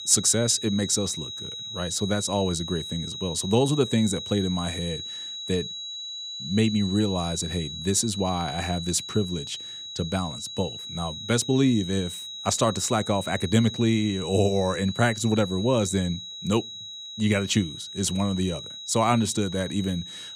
success it makes us look good right so that's always a great thing as well so those are the things that played in my head that made me realize that hey this is why i have this privilege to balance both now best believe if I start to slack off academically or in practice or whatever it was, then nope, you got to choose. It's one or the other. So I understood that even